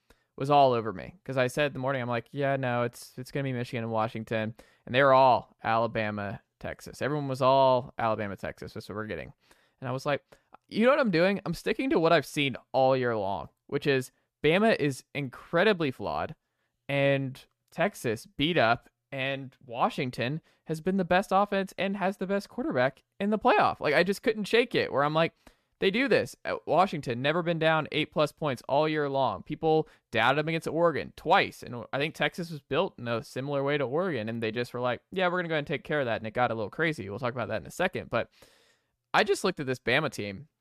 was all over me because i said the morning i'm like yeah no it's it's going to be michigan and washington and they were all alabama texas everyone was all alabama texas that's what we're getting and i was like you know what i'm doing i'm sticking to what i've seen all year long which is Bama is incredibly flawed and Texas beat up and Washington has been the best offense and has the best quarterback in the playoff. Like I just couldn't shake it where I'm like they do this. Washington never been down 8 plus points all year long. People doubted them against Oregon twice and I think Texas was built in a similar way to Oregon and they just were like, yeah, we're going to go ahead and take care of that and it got a little crazy. We'll talk about that in a second, but I just looked at this Bama team.